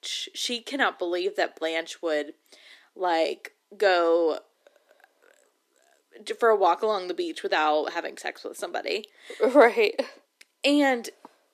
she cannot believe that blanche would like go for a walk along the beach without having sex with somebody right and